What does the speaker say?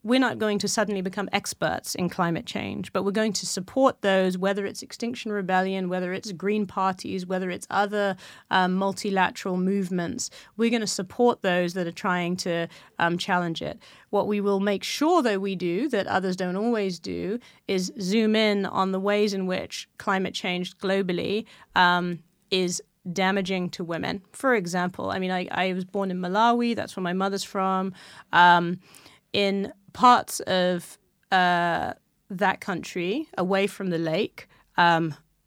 we're not going to suddenly become experts in climate change, but we're going to support those. Whether it's Extinction Rebellion, whether it's Green Parties, whether it's other um, multilateral movements, we're going to support those that are trying to um, challenge it. What we will make sure, though, we do that others don't always do, is zoom in on the ways in which climate change globally um, is. Damaging to women. For example, I mean, I, I was born in Malawi, that's where my mother's from. Um, in parts of uh, that country, away from the lake, um,